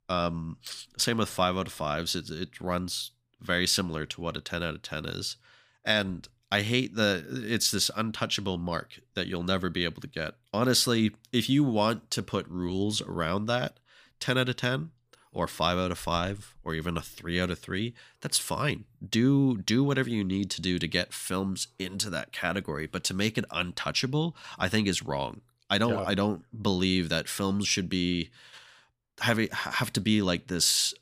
um, same with five out of fives, it, it runs very similar to what a ten out of ten is, and I hate the it's this untouchable mark that you'll never be able to get. Honestly, if you want to put rules around that ten out of ten, or five out of five, or even a three out of three, that's fine. Do do whatever you need to do to get films into that category, but to make it untouchable, I think is wrong. I don't yeah. I don't believe that films should be. Have, it have to be like this